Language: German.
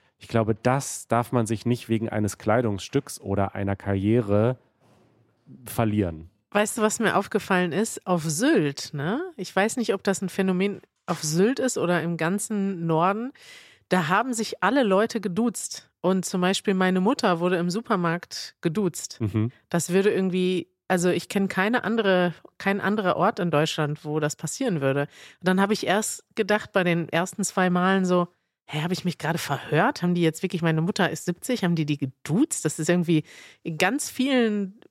Ich glaube, das darf man sich nicht wegen eines Kleidungsstücks oder einer Karriere verlieren. Weißt du, was mir aufgefallen ist? Auf Sylt, ne? Ich weiß nicht, ob das ein Phänomen auf Sylt ist oder im ganzen Norden. Da haben sich alle Leute geduzt. Und zum Beispiel, meine Mutter wurde im Supermarkt geduzt. Mhm. Das würde irgendwie. Also, ich kenne keine andere, kein anderer Ort in Deutschland, wo das passieren würde. Und dann habe ich erst gedacht bei den ersten zwei Malen so, hä, habe ich mich gerade verhört? Haben die jetzt wirklich, meine Mutter ist 70, haben die die geduzt? Das ist irgendwie in ganz vielen